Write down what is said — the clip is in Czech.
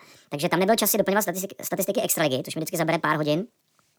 Takže tam nebyl čas si doplňovat statistik, statistiky Extraligy, což mi vždycky zabere pár hodin.